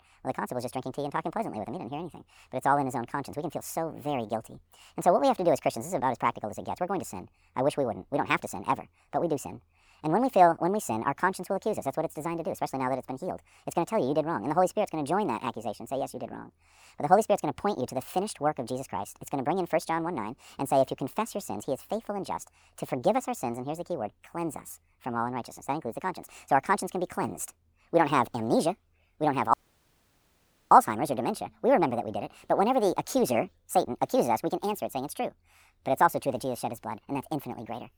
Well the constable is just drinking tea and talking pleasantly with him. He didn't hear anything. But it's all in his own conscience. We can feel so very guilty. And so what we have to do as Christians, this is about as practical as it gets. We're going to sin. I wish we wouldn't. We don't have to sin ever, but we do sin. And when we feel, when we sin, our conscience will accuse us. That's what it's designed to do, especially now that it's been healed. It's going to tell you, you did wrong. And the Holy Spirit's going to join that accusation and say, yes, you did wrong. But the Holy Spirit's going to point you to the finished work of Jesus Christ. It's going to bring in 1 John 1 9 and say, if you confess your sins, he is faithful and just to forgive us our sins. And here's the key word cleanse us from all unrighteousness. That includes the conscience. So our conscience can be cleansed. We don't have amnesia. We don't have Alzheimer's or dementia. We remember that we did it. But whenever the accuser, Satan, accuses us, we can answer it saying it's true. But it's also true that Jesus shed his blood, and that's infinitely greater